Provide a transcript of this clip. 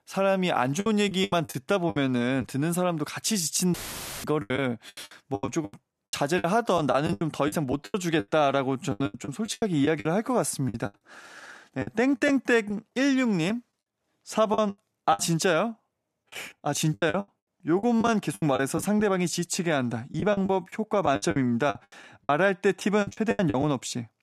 사람이 안 좋은 얘기만 듣다 보면은 듣는 사람도 같이 지친다 이거를 뭐 조금 자제를 하던 나는 좀더 이상 못 들어주겠다라고 저는 좀 솔직하게 이야기를 할것 같습니다. 땡땡땡 네, 16님 4번 아 진짜요? 아 진짜요? 요것만 계속 말해서 상대방이 지치게 한다. 이 방법 효과 만점입니다. 말할 때 팁은 최대한 영혼 없이